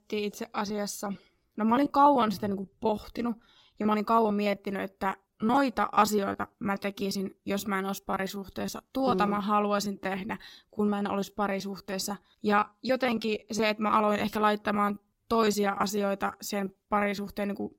itse asiassa. No mä olin kauan sitä niin kuin, pohtinut ja mä olin kauan miettinyt, että noita asioita mä tekisin, jos mä en olisi parisuhteessa. Tuota mm. mä haluaisin tehdä, kun mä en olisi parisuhteessa. Ja jotenkin se, että mä aloin ehkä laittamaan toisia asioita sen parisuhteen niin kuin,